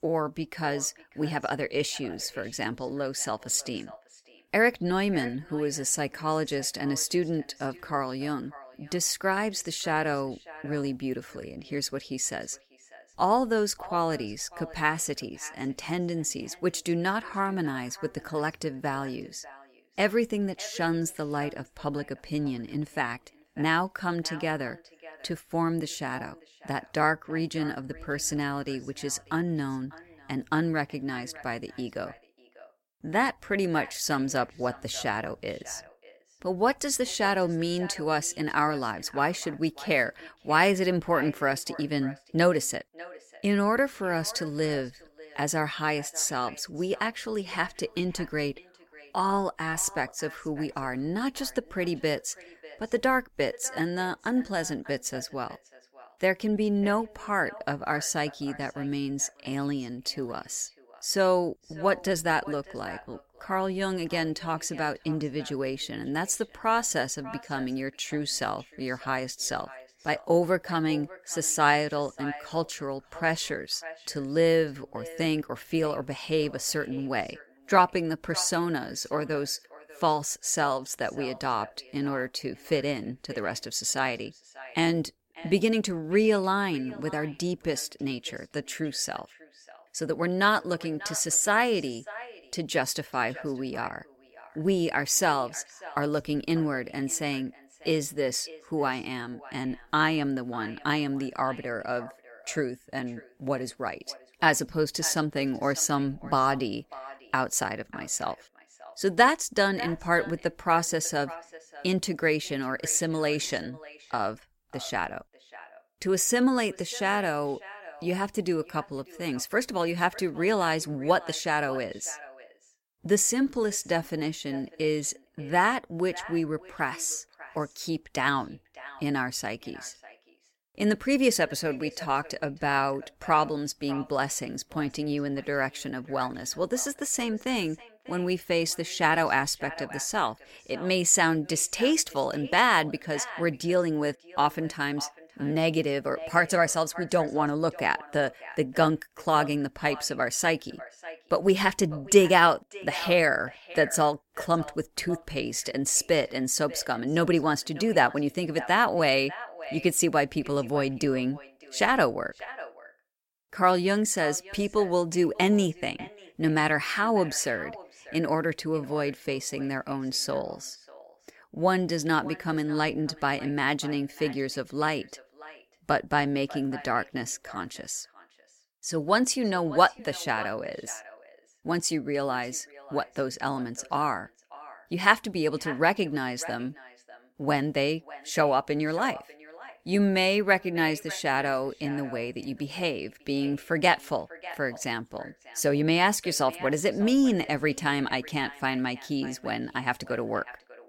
or because we have other issues, for example, low self-esteem. Eric Neumann, who is a psychologist and a student of Carl Jung, describes the shadow really beautifully, and here's what he says: all those qualities, capacities, and tendencies which do not harmonize with the collective values, everything that shuns the light of public opinion, in fact, now come together to form the shadow. That dark region of the personality which is unknown and unrecognized by the ego. That pretty much sums up what the shadow is. But what does the shadow mean to us in our lives? Why should we care? Why is it important for us to even notice it? In order for us to live as our highest selves, we actually have to integrate all aspects of who we are, not just the pretty bits, but the dark bits and the unpleasant bits as well there can be no part of our psyche that remains alien to us so what does that look like well carl jung again talks about individuation and that's the process of becoming your true self or your highest self by overcoming societal and cultural pressures to live or think or feel or behave a certain way dropping the personas or those false selves that we adopt in order to fit in to the rest of society and beginning to realign with our deepest nature the true self so that we're not looking to society to justify who we are we ourselves are looking inward and saying is this who i am and i am the one i am the arbiter of truth and what is right as opposed to something or some body outside of myself so that's done in part with the process of integration or assimilation of the shadow to assimilate the shadow, you have to do a couple of things. First of all, you have to realize what the shadow is. The simplest definition is that which we repress or keep down in our psyches. In the previous episode, we talked about problems being blessings, pointing you in the direction of wellness. Well, this is the same thing when we face the shadow aspect of the self. It may sound distasteful and bad because we're dealing with oftentimes negative or parts of ourselves we don't want to look at the, the gunk clogging the pipes of our psyche but we have to dig out the hair that's all clumped with toothpaste and spit and soap scum and nobody wants to do that when you think of it that way you can see why people avoid doing shadow work. carl jung says people will do anything no matter how absurd in order to avoid facing their own souls one does not become enlightened by imagining figures of light. But by making the darkness conscious. So once you know what the shadow is, once you realize what those elements are, you have to be able to recognize them when they show up in your life. You may recognize the shadow in the way that you behave, being forgetful, for example. So you may ask yourself, what does it mean every time I can't find my keys when I have to go to work?